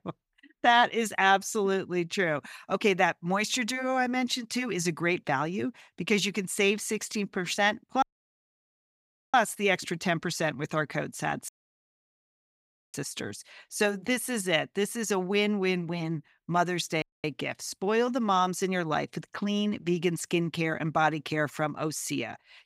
that is absolutely true. Okay, that moisture duo I mentioned too is a great value because you can save 16% plus the extra 10% with our code sad sisters. So this is it. This is a win-win-win Mother's Day gift. Spoil the moms in your life with clean vegan skincare and body care from Osea.